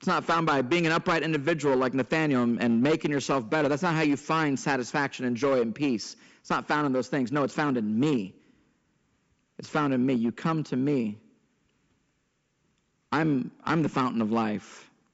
not found by being an upright individual like Nathaniel and making yourself better. That's not how you find satisfaction and joy and peace. It's not found in those things. No, it's found in me. It's found in me. You come to me. I'm, I'm the fountain of life.